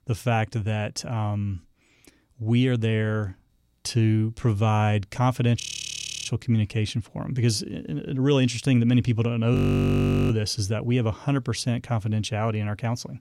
the fact that um, we are there to provide confidential communication for them. Because it's really interesting that many people don't know this is that we have hundred percent confidentiality in our counseling.